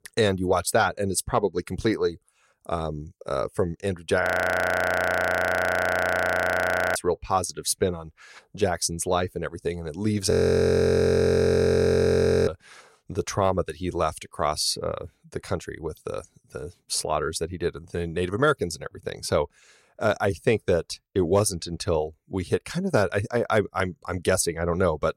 And you watch that, and it's probably completely um, uh, from Andrew Jackson's this real positive spin on Jackson's life and everything, and it leaves the the trauma that he left across uh, the country with the, the slaughters that he did and the Native Americans and everything. So uh, I think that it wasn't until we hit kind of that I I'm I'm guessing I don't know, but